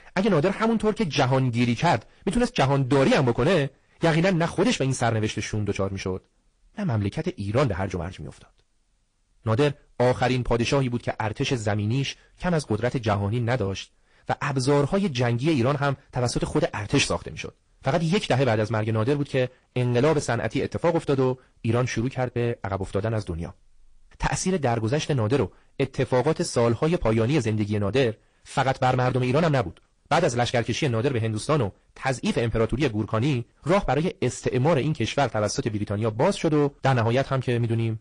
اگه نادر همونطور که جهانگیری کرد میتونست جهانداری هم بکنه یقینا نه خودش به این سرنوشت شوم دوچار میشد نه مملکت ایران به هر مرج جمع میافتاد نادر آخرین پادشاهی بود که ارتش زمینیش کم از قدرت جهانی نداشت و ابزارهای جنگی ایران هم توسط خود ارتش ساخته میشد فقط یک دهه بعد از مرگ نادر بود که انقلاب صنعتی اتفاق افتاد و ایران شروع کرد به عقب افتادن از دنیا تأثیر درگذشت نادر و اتفاقات سالهای پایانی زندگی نادر فقط بر مردم ایران هم نبود بعد از لشکرکشی نادر به هندوستان و تضعیف امپراتوری گورکانی راه برای استعمار این کشور توسط بریتانیا باز شد و در نهایت هم که میدونیم